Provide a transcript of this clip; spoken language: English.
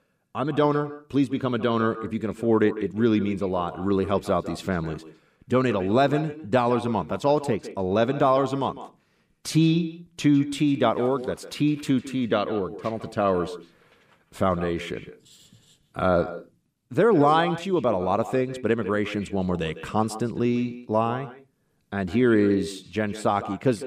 I'm a donor. Please become a donor if you can afford it. It really means a lot. It really helps out these families. Donate $11 a month. That's all it takes. $11 a month. T. T2T.org, that's t2t.org. tunnel to towers foundation. Uh, they're lying to you about a lot of things, but immigration is one where they constantly lie. and here is jens saki, because